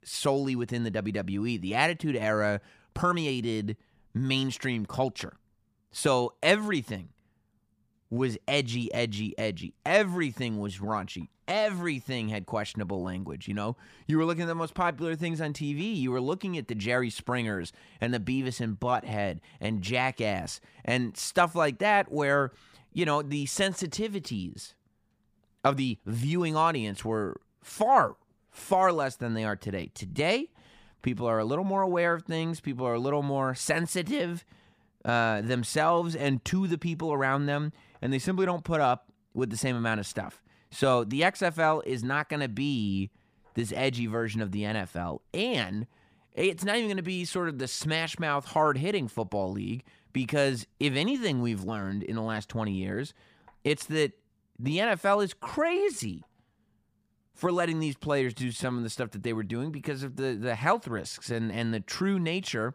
solely within the WWE. The Attitude Era permeated mainstream culture. So everything. Was edgy, edgy, edgy. Everything was raunchy. Everything had questionable language. You know, you were looking at the most popular things on TV. You were looking at the Jerry Springers and the Beavis and Butthead and Jackass and stuff like that, where, you know, the sensitivities of the viewing audience were far, far less than they are today. Today, people are a little more aware of things, people are a little more sensitive. Uh, themselves and to the people around them, and they simply don't put up with the same amount of stuff. So, the XFL is not going to be this edgy version of the NFL, and it's not even going to be sort of the smash mouth, hard hitting football league. Because if anything, we've learned in the last 20 years, it's that the NFL is crazy for letting these players do some of the stuff that they were doing because of the, the health risks and, and the true nature